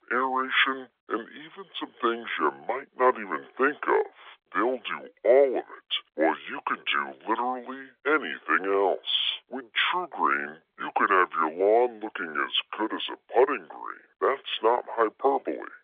aeration, and even some things you might not even think of. They'll do all of it, while you can do literally anything else. With True Green, you can have your lawn looking as good as a putting green. That's not hyperbole.